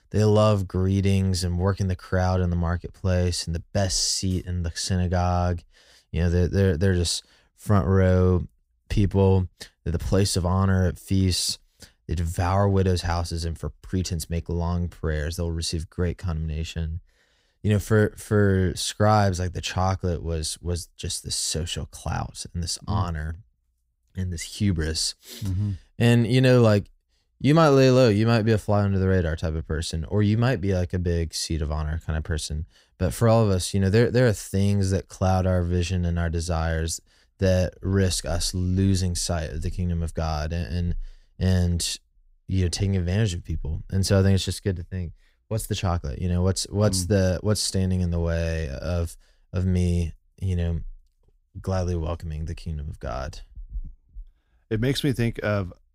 They love greetings and work in the crowd in the marketplace and the best seat in the synagogue. You know, they're, they're, they're just front row people. They're the place of honor at feasts. They devour widows' houses and for pretense make long prayers. They'll receive great condemnation. You know, for, for scribes, like the chocolate was was just this social clout and this mm-hmm. honor and this hubris. Mm-hmm. And you know, like you might lay low, you might be a fly under the radar type of person, or you might be like a big seat of honor kind of person. But for all of us, you know, there there are things that cloud our vision and our desires that risk us losing sight of the kingdom of God and, and, and you know, taking advantage of people. And so I think it's just good to think. What's the chocolate? You know, what's what's the what's standing in the way of of me, you know, gladly welcoming the kingdom of God? It makes me think of